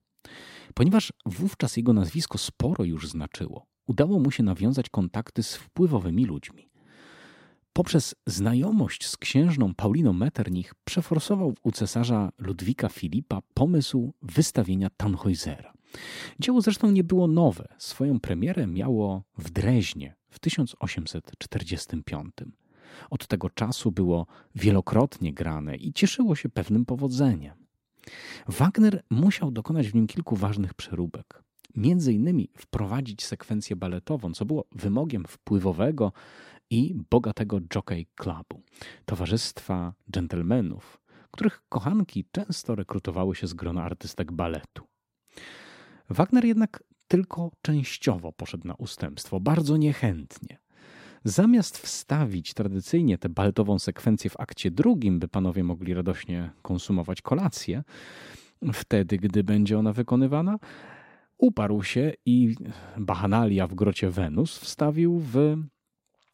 Ponieważ wówczas jego nazwisko sporo już znaczyło, udało mu się nawiązać kontakty z wpływowymi ludźmi. Poprzez znajomość z księżną Pauliną Metternich, przeforsował u cesarza Ludwika Filipa pomysł wystawienia Tannhousera. Dzieło zresztą nie było nowe, swoją premierę miało w Dreźnie w 1845. Od tego czasu było wielokrotnie grane i cieszyło się pewnym powodzeniem. Wagner musiał dokonać w nim kilku ważnych przeróbek, m.in. wprowadzić sekwencję baletową, co było wymogiem wpływowego i bogatego jockey klubu, towarzystwa dżentelmenów, których kochanki często rekrutowały się z grona artystek baletu. Wagner jednak tylko częściowo poszedł na ustępstwo, bardzo niechętnie. Zamiast wstawić tradycyjnie tę baltową sekwencję w akcie drugim, by panowie mogli radośnie konsumować kolację wtedy, gdy będzie ona wykonywana, uparł się i Bahanalia w Grocie Wenus wstawił w